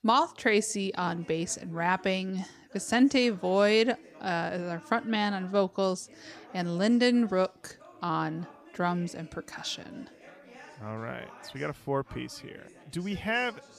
Moth Tracy on bass and rapping, Vicente Void as uh, our front man on vocals, and Lyndon Rook on drums and percussion. All right, so we got a four piece here. Do we have